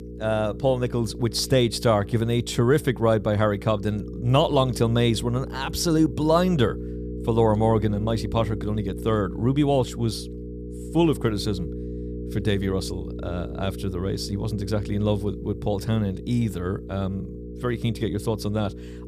Paul Nichols, which stage star, given a terrific ride by Harry Cobden. Not long till Mays were an absolute blinder for Laura Morgan, and Mighty Potter could only get third. Ruby Walsh was full of criticism for Davy Russell uh, after the race. He wasn't exactly in love with, with Paul Townend either. Um, very keen to get your thoughts on that.